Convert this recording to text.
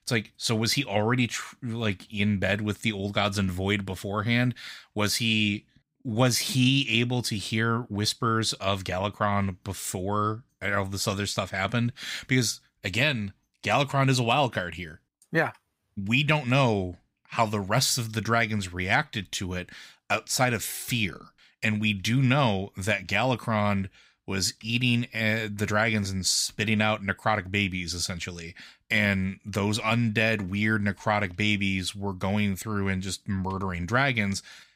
it's like so was he already tr- like in bed with the old gods and void beforehand was he was he able to hear whispers of galacron before all this other stuff happened because again galacron is a wild card here yeah we don't know how the rest of the dragons reacted to it outside of fear and we do know that galacron was eating the dragons and spitting out necrotic babies essentially and those undead weird necrotic babies were going through and just murdering dragons